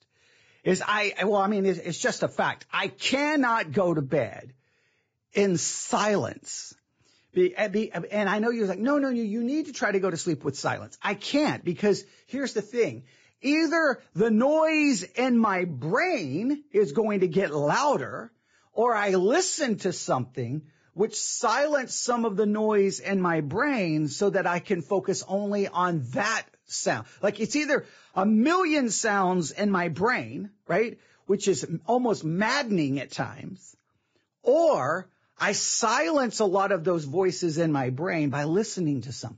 is I well, I mean it's, it's just a fact. I cannot go to bed in silence. Be, be, and i know you're like no no no you need to try to go to sleep with silence i can't because here's the thing either the noise in my brain is going to get louder or i listen to something which silenced some of the noise in my brain so that i can focus only on that sound like it's either a million sounds in my brain right which is almost maddening at times or i silence a lot of those voices in my brain by listening to